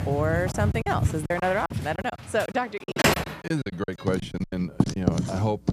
or something else is there another option i don't know so dr e it is a great question and you know i hope